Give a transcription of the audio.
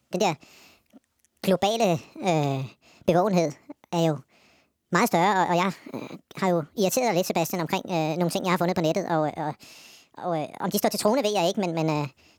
den der globale øh, bevågenhed er jo meget større, og og jeg øh, har jo irriteret dig lidt, Sebastian, omkring øh, nogle ting, jeg har fundet på nettet. Og, og, og øh, om de står til trone, ved jeg ikke, men, men